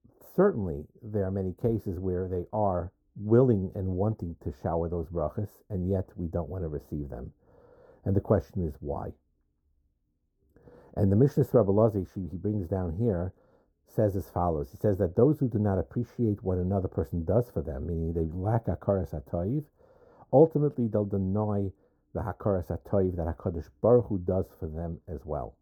certainly there are many cases where they are willing and wanting to shower those brachas, and yet we don't want to receive them. And the question is why? And the Mishnah Srabalazi she he brings down here says as follows. He says that those who do not appreciate what another person does for them, meaning they lack a karas ultimately they'll deny the Quras Atoyev that Baruch Barhu does for them as well.